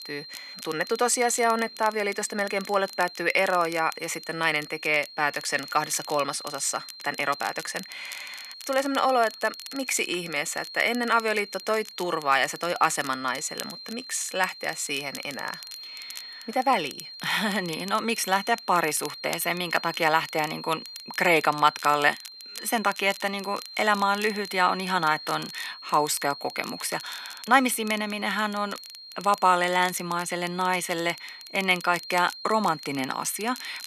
Tunnettu tosiasia on, että avioliitosta melkein puolet päättyy eroon ja, ja sitten nainen tekee päätöksen kahdessa kolmasosassa tämän eropäätöksen. Tulee sellainen olo, että miksi ihmeessä, että ennen avioliitto toi turvaa ja se toi aseman naiselle, mutta miksi lähteä siihen enää? Mitä väliä? no, miksi lähteä parisuhteeseen? Minkä takia lähteä niin Kreikan matkalle – sen takia, että niin kuin elämä on lyhyt ja on ihanaa, että on hauskoja kokemuksia. Naimisiin meneminen on vapaalle länsimaiselle naiselle ennen kaikkea romanttinen asia.